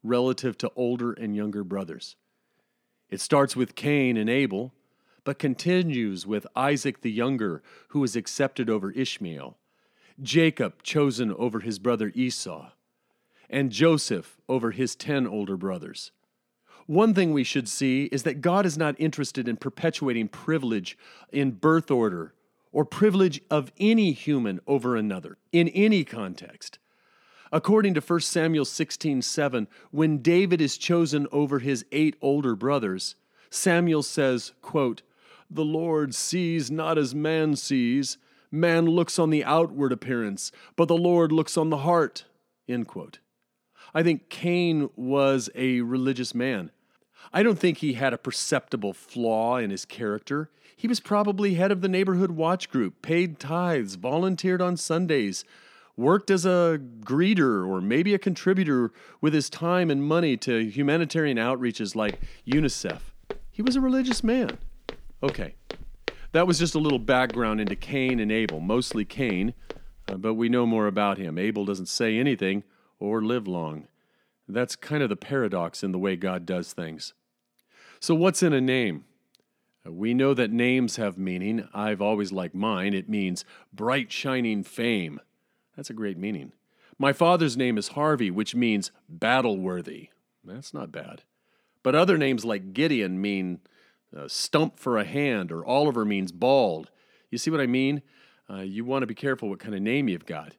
relative to older and younger brothers. It starts with Cain and Abel, but continues with Isaac the younger who is accepted over Ishmael. Jacob chosen over his brother Esau and Joseph over his 10 older brothers. One thing we should see is that God is not interested in perpetuating privilege in birth order or privilege of any human over another in any context. According to 1 Samuel 16:7, when David is chosen over his 8 older brothers, Samuel says, quote, "The Lord sees not as man sees, man looks on the outward appearance but the lord looks on the heart End quote i think cain was a religious man i don't think he had a perceptible flaw in his character he was probably head of the neighborhood watch group paid tithes volunteered on sundays worked as a greeter or maybe a contributor with his time and money to humanitarian outreaches like unicef he was a religious man okay that was just a little background into Cain and Abel, mostly Cain, uh, but we know more about him. Abel doesn't say anything or live long. That's kind of the paradox in the way God does things. So, what's in a name? Uh, we know that names have meaning. I've always liked mine. It means bright, shining fame. That's a great meaning. My father's name is Harvey, which means battle worthy. That's not bad. But other names like Gideon mean uh, stump for a hand, or Oliver means bald. You see what I mean? Uh, you want to be careful what kind of name you've got.